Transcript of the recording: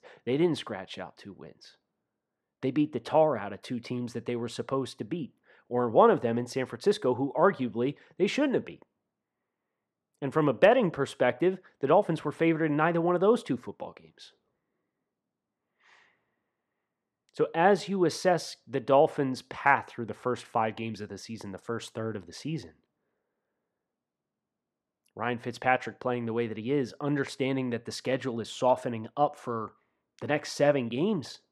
They didn't scratch out two wins. They beat the tar out of two teams that they were supposed to beat, or one of them in San Francisco, who arguably they shouldn't have beat. And from a betting perspective, the Dolphins were favored in neither one of those two football games. So as you assess the Dolphins' path through the first five games of the season, the first third of the season, Ryan Fitzpatrick playing the way that he is, understanding that the schedule is softening up for the next seven games,